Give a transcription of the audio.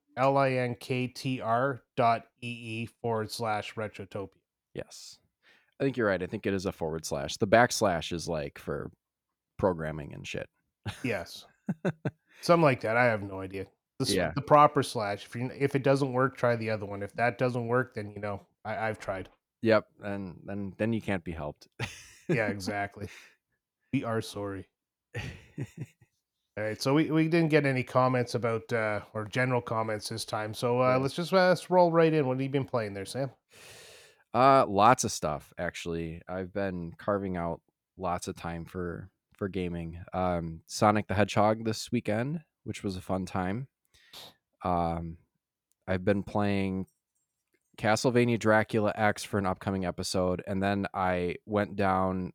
l i n k t r dot e e forward slash retrotopia. Yes, I think you're right. I think it is a forward slash. The backslash is like for programming and shit. Yes, something like that. I have no idea. This yeah. is the proper slash. If you if it doesn't work, try the other one. If that doesn't work, then you know I, I've tried. Yep, and then then you can't be helped. yeah, exactly. We are sorry. All right, so we, we didn't get any comments about uh, or general comments this time. So uh, mm. let's just let's roll right in. What have you been playing there, Sam? Uh lots of stuff actually. I've been carving out lots of time for for gaming. Um, Sonic the Hedgehog this weekend, which was a fun time. Um I've been playing Castlevania Dracula X for an upcoming episode and then I went down